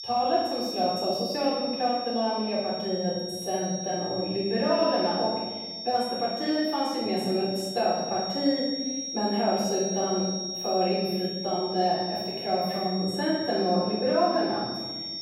som slöts av Socialdemokraterna, Miljöpartiet, Centern och Liberalerna. Och Vänsterpartiet fanns ju med som ett stödparti men hölls utanför inflytande efter krav från Centern och Liberalerna.